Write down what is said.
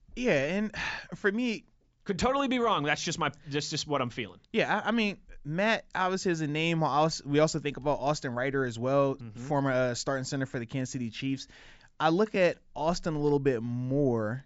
now. Yeah, and for me – Could totally be wrong. That's just my – that's just what I'm feeling. Yeah, I, I mean, Matt obviously is a name. We also think about Austin Ryder as well, mm-hmm. former uh, starting center for the Kansas City Chiefs. I look at Austin a little bit more